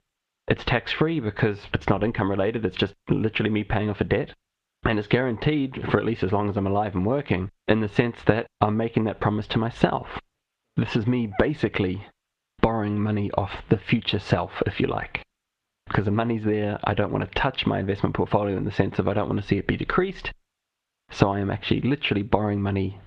it's tax-free because it's not income-related. It's just literally me paying off a debt, and it's guaranteed for at least as long as I'm alive and working. In the sense that I'm making that promise to myself, this is me basically borrowing money off the future self, if you like, because the money's there. I don't want to touch my investment portfolio in the sense of I don't want to see it be decreased, so I am actually literally borrowing money